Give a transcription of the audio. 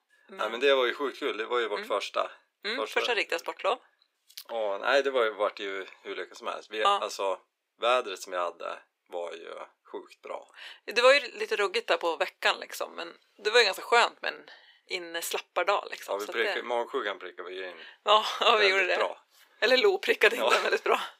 Nej, men det var ju sjukt kul. Det var ju vårt mm. första. Första, mm, första riktiga sportlov. Oh, nej, det var ju, vart ju hur lyckat som helst. Vi, ja. Alltså, vädret som vi hade var ju sjukt bra. Det var ju lite ruggigt där på veckan liksom, men det var ju ganska skönt Men inne inneslappardag liksom. Ja, vi så prickade, det... prickade vi in ja, det var vi väldigt bra. Ja, vi gjorde det. Eller loprickade vi ja. inte väldigt bra.